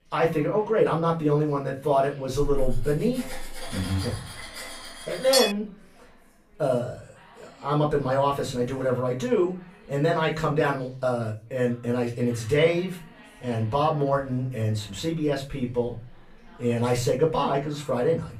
I figured, oh, great, I'm not the only one that thought it was a little beneath mm-hmm. him. And then, uh. I'm up in my office and I do whatever I do, and then I come down uh, and and I and it's Dave, and Bob Morton and some CBS people, and I say goodbye because it's Friday